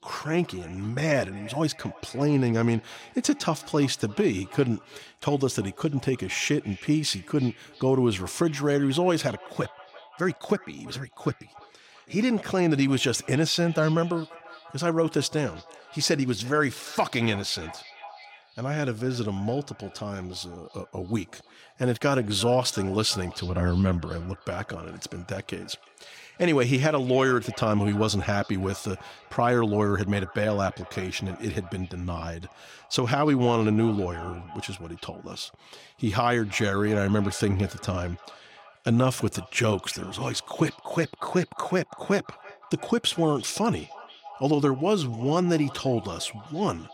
cranky and mad and he was always complaining i mean it's a tough place to be he couldn't told us that he couldn't take a shit in peace he couldn't go to his refrigerator he's always had a quip very quippy he was very quippy he didn't claim that he was just innocent i remember because i wrote this down he said he was very fucking innocent and i had to visit him multiple times a, a, a week and it got exhausting listening to what i remember i look back on it it's been decades Anyway, he had a lawyer at the time who he wasn't happy with. The prior lawyer had made a bail application and it had been denied. So, how he wanted a new lawyer, which is what he told us, he hired Jerry. And I remember thinking at the time, enough with the jokes. There was always quip, quip, quip, quip, quip. The quips weren't funny. Although there was one that he told us, one.